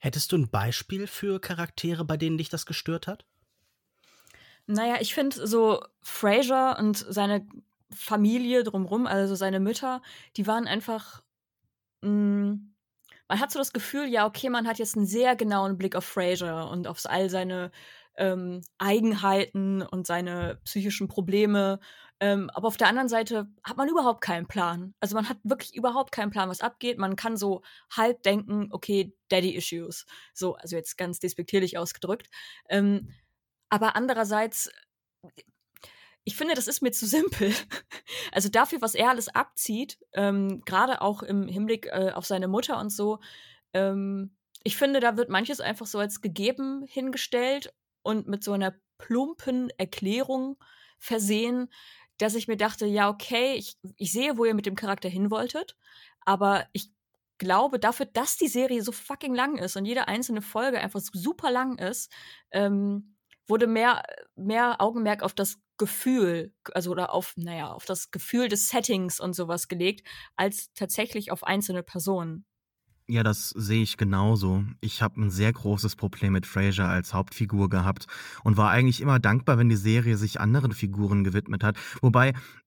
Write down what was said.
Hättest du ein Beispiel für Charaktere, bei denen dich das gestört hat? Naja, ich finde so, Fraser und seine Familie drumherum, also seine Mütter, die waren einfach. Mh, man hat so das Gefühl, ja, okay, man hat jetzt einen sehr genauen Blick auf Fraser und auf all seine. Eigenheiten und seine psychischen Probleme. Aber auf der anderen Seite hat man überhaupt keinen Plan. Also man hat wirklich überhaupt keinen Plan, was abgeht. Man kann so halb denken, okay, Daddy-Issues. So, also jetzt ganz despektierlich ausgedrückt. Aber andererseits, ich finde, das ist mir zu simpel. Also dafür, was er alles abzieht, gerade auch im Hinblick auf seine Mutter und so, ich finde, da wird manches einfach so als gegeben hingestellt und mit so einer plumpen Erklärung versehen, dass ich mir dachte, ja okay, ich, ich sehe, wo ihr mit dem Charakter hinwolltet. aber ich glaube, dafür, dass die Serie so fucking lang ist und jede einzelne Folge einfach super lang ist, ähm, wurde mehr mehr Augenmerk auf das Gefühl, also oder auf naja, auf das Gefühl des Settings und sowas gelegt, als tatsächlich auf einzelne Personen. Ja, das sehe ich genauso. Ich habe ein sehr großes Problem mit Fraser als Hauptfigur gehabt und war eigentlich immer dankbar, wenn die Serie sich anderen Figuren gewidmet hat. Wobei